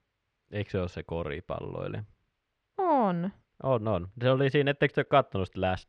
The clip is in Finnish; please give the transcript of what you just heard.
Eikö se ole se koripallo, eli... On. On, on. Se oli siinä, etteikö se ole kattonut